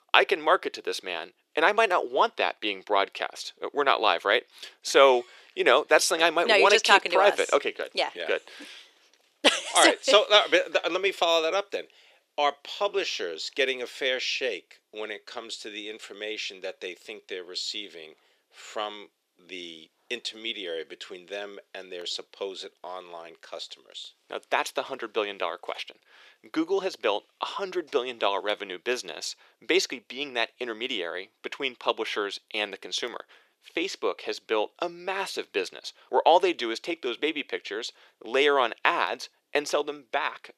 I can market to this man." And I might not want that being broadcast. We're not live, right? So, you know, that's something I might no, want to keep private. Okay, good. Yeah. yeah. Good. All right. So, uh, let me follow that up then. Are publishers getting a fair shake when it comes to the information that they think they're receiving from the intermediary between them and their supposed online customers? Now, that's the $100 billion question. Google has built a $100 billion revenue business, basically being that intermediary between publishers and the consumer. Facebook has built a massive business where all they do is take those baby pictures, layer on ads, and sell them back